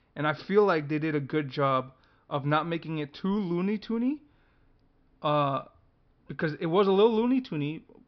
And I feel like they did a good job of not making it too Looney tuny y uh, because it was a little loony-toony,